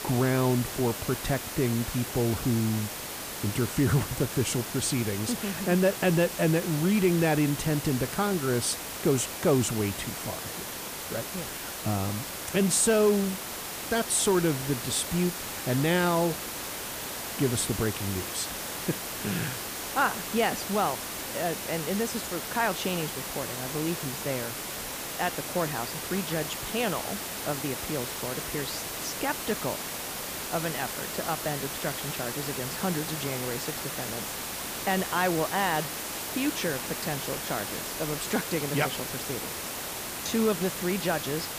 ground for protecting people who interfere with official proceedings. and that, and that, and that reading that intent into Congress goes goes way too far here right yeah um, and so that's sort of the dispute and now give us the breaking news ah yes well uh, and, and this is for kyle cheney's reporting i believe he's there at the courthouse a three-judge panel of the appeals court appears skeptical of an effort to upend obstruction charges against hundreds of january 6 defendants and i will add future potential charges of obstructing an yep. official proceeding Two of the three judges,